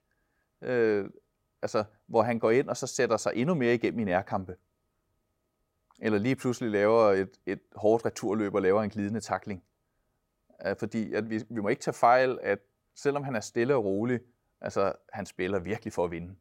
altså, hvor han går ind og så sætter sig endnu mere igennem i nærkampe. Eller lige pludselig laver et, et hårdt returløb og laver en glidende takling, Fordi at vi, vi må ikke tage fejl, at selvom han er stille og rolig, altså han spiller virkelig for at vinde.